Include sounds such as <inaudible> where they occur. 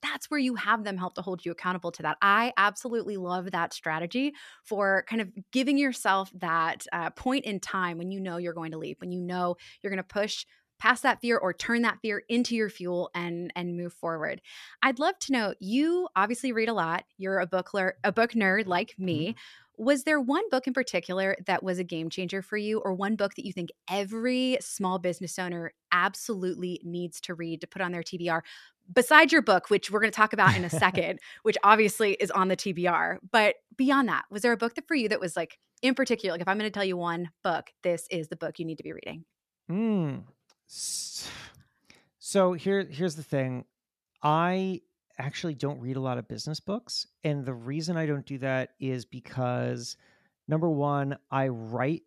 that's where you have them help to hold you accountable to that. I absolutely love that strategy for kind of giving yourself that uh, point in time when you know you're going to leap, when you know you're going to push. Pass that fear, or turn that fear into your fuel and and move forward. I'd love to know you obviously read a lot. You're a bookler, a book nerd like me. Was there one book in particular that was a game changer for you, or one book that you think every small business owner absolutely needs to read to put on their TBR? Besides your book, which we're going to talk about in a second, <laughs> which obviously is on the TBR, but beyond that, was there a book that for you that was like in particular? Like if I'm going to tell you one book, this is the book you need to be reading. Mm. So here here's the thing, I actually don't read a lot of business books and the reason I don't do that is because number 1, I write